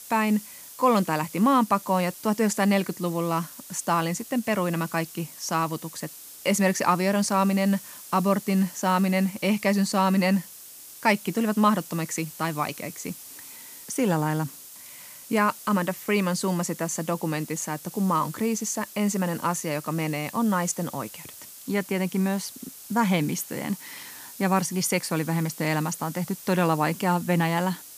Kolontaa lähti maanpakoon ja 1940-luvulla Stalin sitten perui nämä kaikki saavutukset. Esimerkiksi avioiden saaminen, abortin saaminen, ehkäisyn saaminen, kaikki tulivat mahdottomiksi tai vaikeiksi. Sillä lailla. Ja Amanda Freeman summasi tässä dokumentissa, että kun maa on kriisissä, ensimmäinen asia, joka menee, on naisten oikeudet. Ja tietenkin myös vähemmistöjen. Ja varsinkin seksuaalivähemmistöjen elämästä on tehty todella vaikeaa Venäjällä